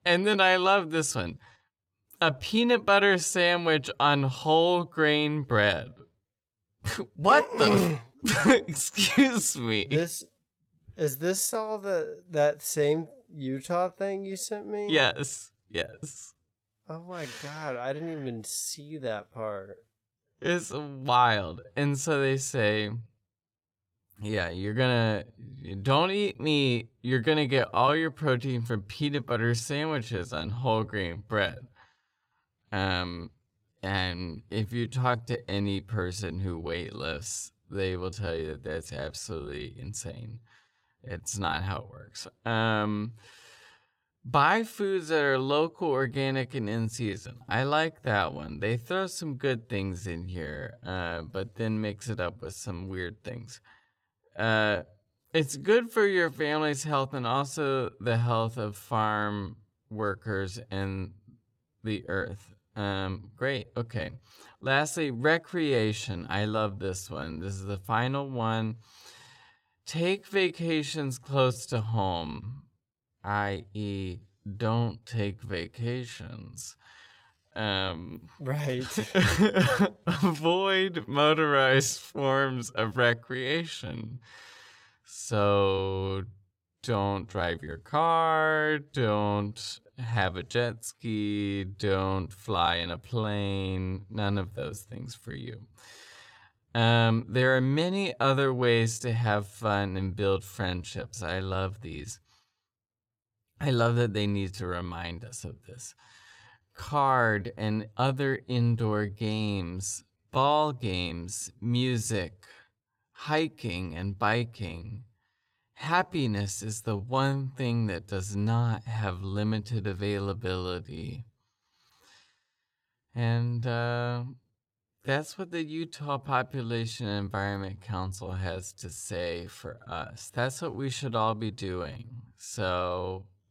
And then I love this one: a peanut butter sandwich on whole grain bread. what the? f- excuse me. This- is this all the that same Utah thing you sent me? Yes, yes. Oh my god, I didn't even see that part. It's wild. And so they say, yeah, you're gonna don't eat me. You're gonna get all your protein from peanut butter sandwiches on whole grain bread. Um, and if you talk to any person who weightless, they will tell you that that's absolutely insane. It's not how it works. Um, buy foods that are local, organic, and in season. I like that one. They throw some good things in here, uh, but then mix it up with some weird things. Uh. It's good for your family's health and also the health of farm workers and the earth. Um, great. Okay. Lastly, recreation. I love this one. This is the final one. Take vacations close to home, i.e., don't take vacations. Um, right. avoid motorized forms of recreation. So don't drive your car, don't have a jet ski, don't fly in a plane. None of those things for you. Um, there are many other ways to have fun and build friendships. I love these. I love that they need to remind us of this card and other indoor games, ball games, music, hiking and biking. Happiness is the one thing that does not have limited availability. And. Uh, that's what the Utah Population Environment Council has to say for us. That's what we should all be doing. So